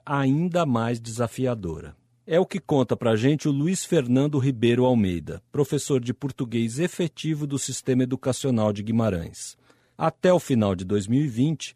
ainda mais desafiadora. É o que conta para a gente o Luiz Fernando Ribeiro Almeida, professor de português efetivo do Sistema Educacional de Guimarães. Até o final de 2020,